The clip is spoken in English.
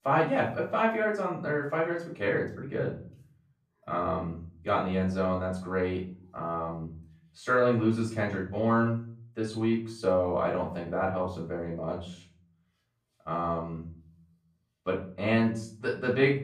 Five, yeah, five yards on or five yards per carry, it's pretty good. Um got in the end zone. That's great. Um Sterling loses Kendrick Bourne this week, so I don't think that helps him very much. Um but and the the big